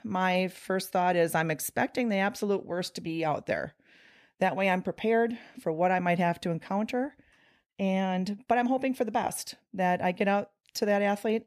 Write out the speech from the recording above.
my first thought is I'm expecting the absolute worst to be out there. That way I'm prepared for what I might have to encounter and but I'm hoping for the best that I get out to that athlete